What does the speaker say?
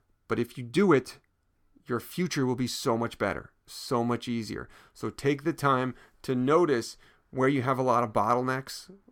But if you do it, your future will be so much better, so much easier. So take the time to notice where you have a lot of bottlenecks,